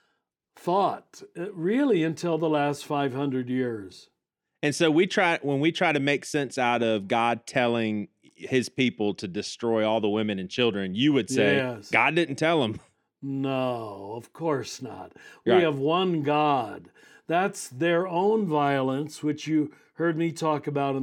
thought really until the last 500 years and so we try when we try to make sense out of god telling his people to destroy all the women and children you would say yes. god didn't tell them no of course not You're we right. have one god that's their own violence which you Heard me talk about